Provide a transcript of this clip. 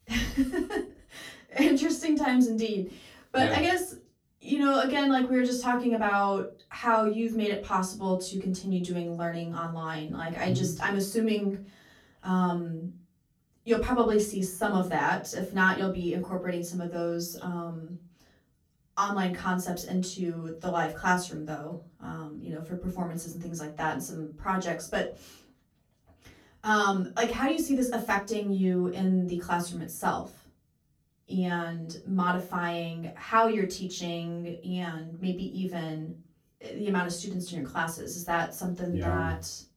Interesting times indeed. But yeah. I guess, you know, again, like we were just talking about how you've made it possible to continue doing learning online. Like, I just, mm-hmm. I'm assuming, um, you'll probably see some of that if not you'll be incorporating some of those um, online concepts into the live classroom though um, you know for performances and things like that and some projects but um, like how do you see this affecting you in the classroom itself and modifying how you're teaching and maybe even the amount of students in your classes is that something yeah. that